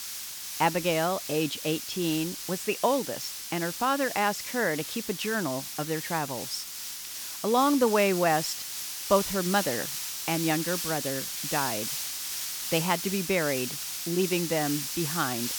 Abigail, age 18, was the oldest, and her father asked her to keep a journal of their travels along the way west. Both her mother and younger brother died. They had to be buried, leaving them behind